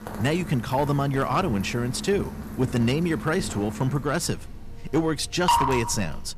Now you can call them on your auto insurance too with the Name Your Price tool from Progressive. It works just the way it sounds.